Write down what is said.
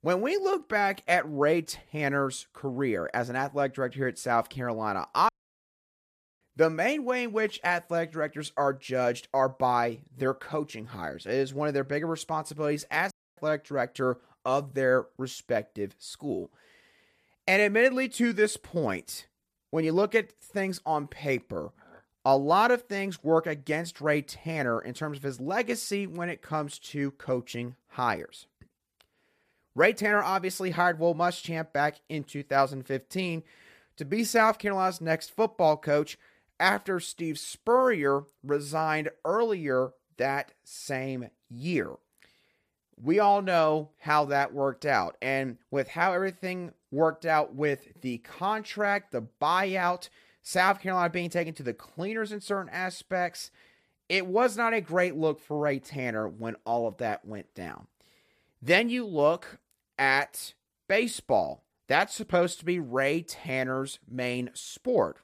When we look back at Ray Tanner's career as an athletic director here at South Carolina, obviously the main way in which athletic directors are judged are by their coaching hires. It is one of their bigger responsibilities as athletic director of their respective school. And admittedly, to this point, when you look at things on paper, a lot of things work against Ray Tanner in terms of his legacy when it comes to coaching hires. Ray Tanner obviously hired Will Muschamp back in 2015 to be South Carolina's next football coach after Steve Spurrier resigned earlier that same year. We all know how that worked out. And with how everything worked out with the contract, the buyout, South Carolina being taken to the cleaners in certain aspects, it was not a great look for Ray Tanner when all of that went down. Then you look at baseball. That's supposed to be Ray Tanner's main sport.